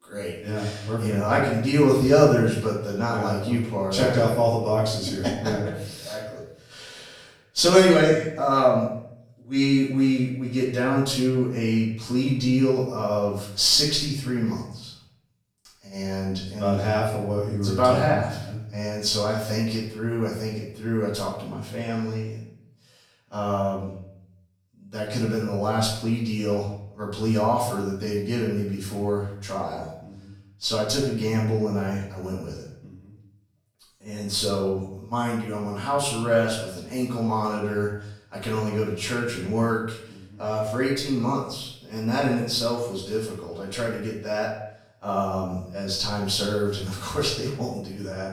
great yeah perfect. you know i can deal with the others but the not yeah. like well, you part checked I, off all the boxes here yeah exactly so anyway um we we we get down to a plea deal of 63 months and in about the, half of what you it's were about telling, half yeah. and so i think it through i think it through i talk to my family and um that could have been the last plea deal or plea offer that they had given me before trial mm-hmm. so i took a gamble and i i went with it mm-hmm. and so mind you i'm on house arrest with an ankle monitor i can only go to church and work mm-hmm. uh, for 18 months and that in itself was difficult i tried to get that um as time served and of course they won't do that